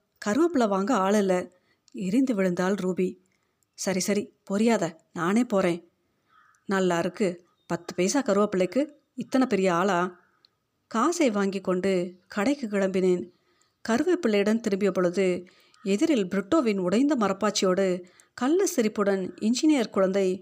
கருவேப்பிலை வாங்க ஆள் எரிந்து விழுந்தாள் ரூபி சரி சரி பொறியாத நானே போறேன் நல்லா இருக்கு பத்து பைசா கருவேப்பிள்ளைக்கு இத்தனை பெரிய ஆளா காசை வாங்கி கொண்டு கடைக்கு கிளம்பினேன் கருவேப்பிள்ளையுடன் திரும்பிய பொழுது எதிரில் பிரிட்டோவின் உடைந்த மரப்பாச்சியோடு கள்ள சிரிப்புடன் இன்ஜினியர் குழந்தை